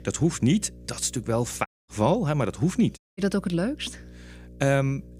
dat hoeft niet. Dat is natuurlijk wel vaak geval. Hè, maar dat hoeft niet. vind je dat ook het leukst? Um,